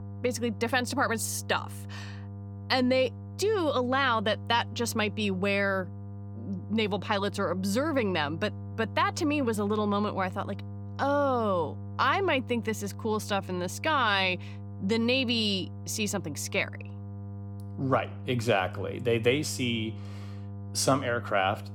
basically defense department stuff. And they do allow that that just might be where naval pilots are observing them. But but that to me was a little moment where I thought like oh, I might think this is cool stuff in the sky. The Navy sees something scary right. exactly. they They see some aircraft